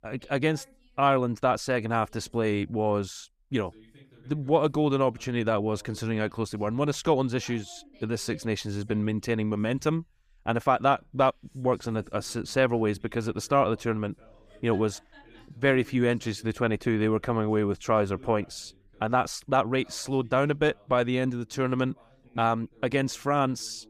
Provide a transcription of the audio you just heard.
against Ireland, that second half display was, you know, what a golden opportunity that was, considering how close they were. And one of Scotland's issues in the Six Nations has been maintaining momentum. And the fact that that works in a, a s- several ways, because at the start of the tournament, you know, it was very few entries to the twenty-two. They were coming away with tries or points, and that's that rate slowed down a bit by the end of the tournament. Mm-hmm. Um, against France,